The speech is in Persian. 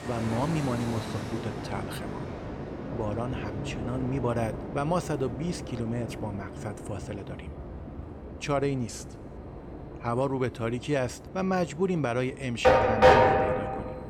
و ما میمانیم و سکوت تلخمان باران همچنان میبارد و ما 120 کیلومتر با مقصد فاصله داریم چاره ای نیست هوا رو به تاریکی است و مجبوریم برای امشب هم جایی پیدا کنیم